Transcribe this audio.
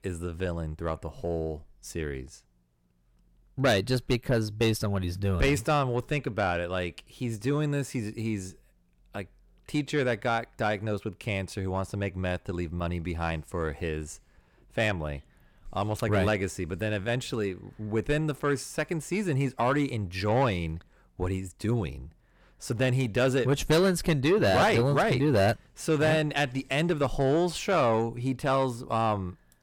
is the villain throughout the whole series. Right, just because based on what he's doing. Based on, well, think about it. Like he's doing this. He's he's. Teacher that got diagnosed with cancer who wants to make meth to leave money behind for his family, almost like right. a legacy. But then, eventually, within the first, second season, he's already enjoying what he's doing. So then he does it. Which f- villains can do that. Right. Villains right. Can do that. So then, at the end of the whole show, he tells um,